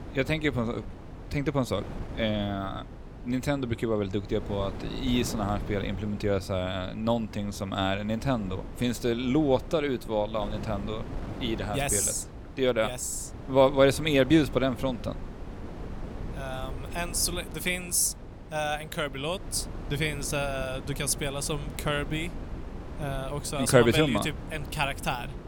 jag tänker på tänkte på en sak. Uh, Nintendo brukar ju vara väldigt duktiga på att i sådana här spel implementera någonting som är Nintendo. Finns det låtar utvalda av Nintendo i det här yes. spelet? Det gör det? Yes. V- vad är det som erbjuds på den fronten? Um, so- det finns uh, en Kirby-låt. Det finns, uh, du kan spela som Kirby uh, också. En alltså, Kirby-trumma? Väljer ju typ en karaktär.